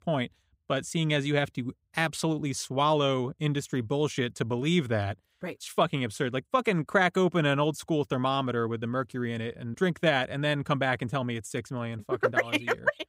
point, but seeing as you have to absolutely swallow industry bullshit to believe that, right. it's fucking absurd. Like fucking crack open an old school thermometer with the mercury in it and drink that and then come back and tell me it's 6 million fucking right. dollars a year.